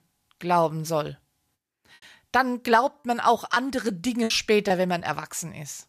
glauben soll, dann glaubt man auch andere Dinge später, wenn man erwachsen ist.